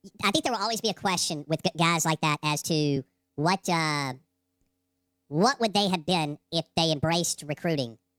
I think there will always be a question with guys like that as to what uh, what would they have been if they embraced recruiting,